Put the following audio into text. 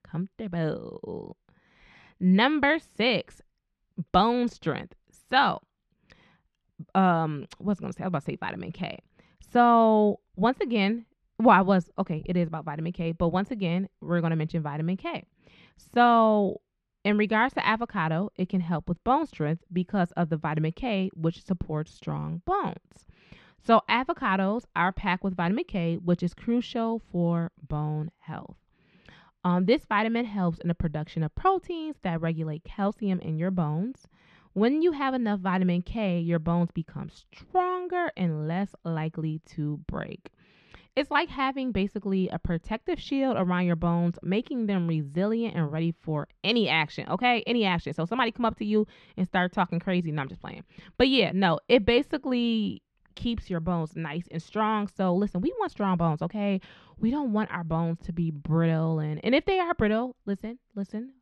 comfortable. Number 6, bone strength. So, um, what's going to say about say vitamin K. So, once again, well, I was okay, it is about vitamin K, but once again, we're going to mention vitamin K. So, in regards to avocado, it can help with bone strength because of the vitamin K, which supports strong bones. So, avocados are packed with vitamin K, which is crucial for bone health. Um, this vitamin helps in the production of proteins that regulate calcium in your bones. When you have enough vitamin K, your bones become stronger and less likely to break. It's like having basically a protective shield around your bones, making them resilient and ready for any action, okay? Any action. So somebody come up to you and start talking crazy and no, I'm just playing. But yeah, no, it basically keeps your bones nice and strong. So listen, we want strong bones, okay? We don't want our bones to be brittle and and if they are brittle, listen, listen,